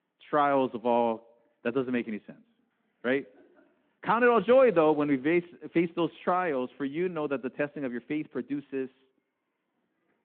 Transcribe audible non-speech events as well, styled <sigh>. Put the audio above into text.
trials of all that doesn't make any sense right <laughs> count it all joy though when we face-, face those trials for you know that the testing of your faith produces